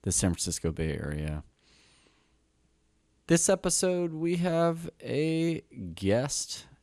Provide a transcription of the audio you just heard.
the san francisco bay area this episode we have a guest